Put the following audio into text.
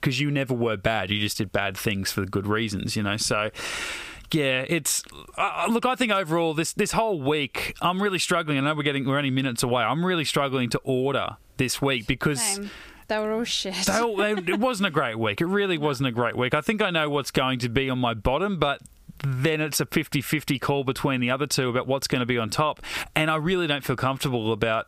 you never were bad. You just did bad things for good reasons, you know. So, yeah, it's uh, look. I think overall this this whole week I'm really struggling. I know we're getting we're only minutes away. I'm really struggling to order this week because they were all shit. It wasn't a great week. It really wasn't a great week. I think I know what's going to be on my bottom, but. Then it's a 50 50 call between the other two about what's going to be on top. And I really don't feel comfortable about